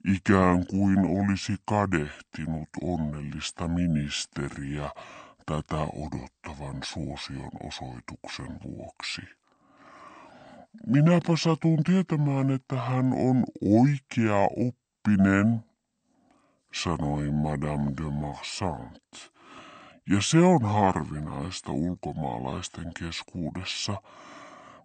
ikään kuin olisi kadehtinut onnellista ministeriä tätä odottavan suosion osoituksen vuoksi. Minäpä satun tietämään, että hän on oikea oppinen, sanoi Madame de Marsant, ja se on harvinaista ulkomaalaisten keskuudessa,